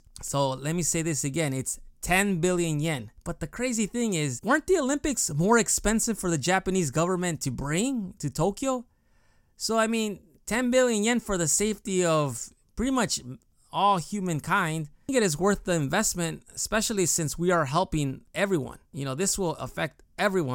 So let me say this again it's 10 billion yen. But the crazy thing is, weren't the Olympics more expensive for the Japanese government to bring to Tokyo? So, I mean, 10 billion yen for the safety of pretty much. All humankind. I think it is worth the investment, especially since we are helping everyone. You know, this will affect